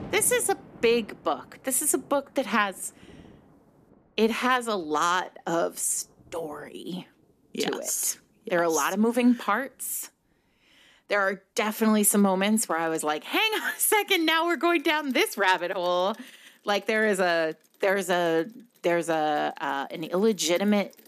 this is a big book. This is a book that has it has a lot of story yes. to it. Yes. There are a lot of moving parts. There are definitely some moments where I was like, hang on a second, now we're going down this rabbit hole. Like there is a there's a there's a uh, an illegitimate